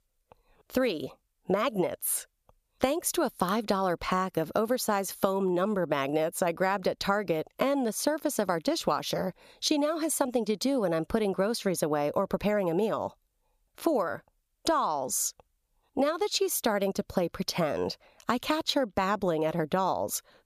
3. Magnets. Thanks to a $5 pack of oversized foam number magnets I grabbed at Target and the surface of our dishwasher, she now has something to do when I'm putting groceries away or preparing a meal. 4. Dolls. Now that she's starting to play pretend, I catch her babbling at her dolls,